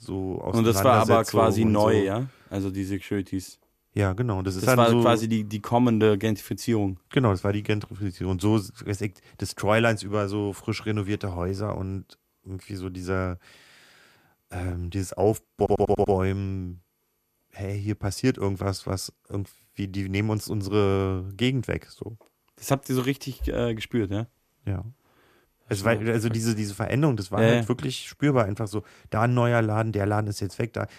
so aus Und das war aber quasi so. neu, ja? Also die Securities. Ja, genau. Und das das, ist das war so quasi die, die kommende Gentrifizierung. Genau, das war die Gentrifizierung. Und so, weiß destroy über so frisch renovierte Häuser und irgendwie so dieser ähm, dieses Aufbäumen, hä, hey, hier passiert irgendwas, was irgendwie, die nehmen uns unsere Gegend weg, so. Das habt ihr so richtig äh, gespürt, ja? Ja. Es also, war, also diese, diese Veränderung, das war ja, halt ja. wirklich spürbar, einfach so, da ein neuer Laden, der Laden ist jetzt weg, da,